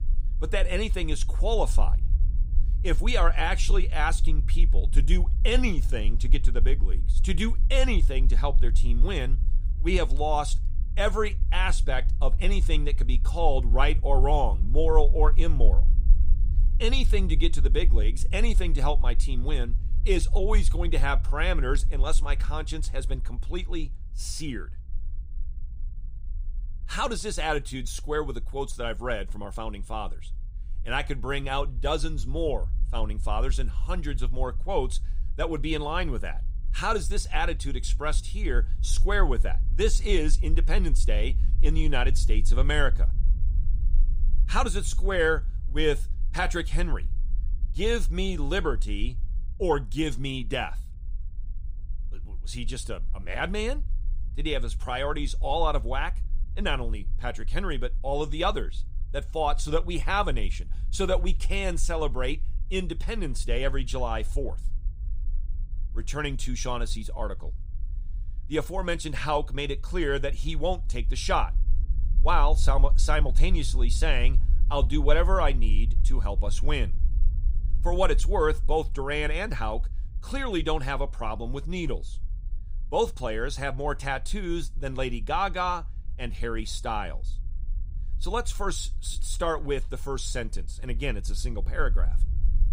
but that anything is qualified. If we are actually asking people to do anything to get to the big leagues, to do anything to help their team win, we have lost every aspect of anything that could be called right or wrong, moral or immoral. Anything to get to the big leagues, anything to help my team win. Is always going to have parameters unless my conscience has been completely seared. How does this attitude square with the quotes that I've read from our founding fathers? And I could bring out dozens more founding fathers and hundreds of more quotes that would be in line with that. How does this attitude expressed here square with that? This is Independence Day in the United States of America. How does it square with Patrick Henry? Give me liberty. Or give me death. Was he just a, a madman? Did he have his priorities all out of whack? And not only Patrick Henry, but all of the others that fought so that we have a nation, so that we can celebrate Independence Day every July 4th. Returning to Shaughnessy's article, the aforementioned Hauk made it clear that he won't take the shot while simultaneously saying, I'll do whatever I need to help us win. For what it's worth, both Duran and Hauk clearly don't have a problem with needles. Both players have more tattoos than Lady Gaga and Harry Styles. So let's first start with the first sentence. And again, it's a single paragraph.